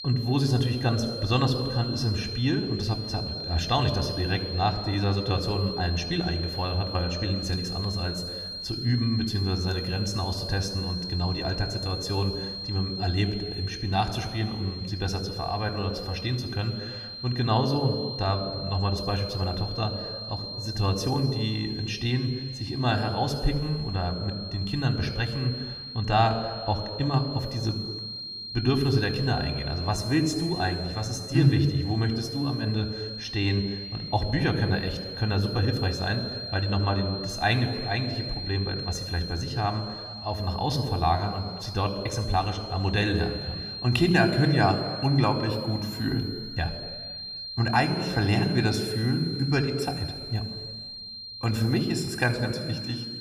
und wo sie es natürlich ganz besonders gut kann, ist im Spiel. Und das hat z- erstaunlich, dass sie direkt nach dieser Situation ein Spiel eingefordert hat, weil Spielen ist ja nichts anderes als zu üben, bzw. seine Grenzen auszutesten und genau die Alltagssituationen, die man erlebt, im Spiel nachzuspielen, um sie besser zu verarbeiten oder zu verstehen zu können. Und genauso, und da nochmal das Beispiel zu meiner Tochter, auch Situationen, die entstehen, sich immer herauspicken oder mit den Kindern besprechen und da auch immer auf diese... Bedürfnisse der Kinder eingehen. Also, was willst du eigentlich? Was ist dir mhm. wichtig? Wo möchtest du am Ende stehen? Und auch Bücher können da echt, können da super hilfreich sein, weil die nochmal das eigene, eigentliche Problem, was sie vielleicht bei sich haben, auf nach außen verlagern und sie dort exemplarisch ein Modell lernen können. Und Kinder können ja unglaublich gut fühlen. Ja. Und eigentlich verlernen wir das Fühlen über die Zeit. Ja. Und für mich ist es ganz, ganz wichtig,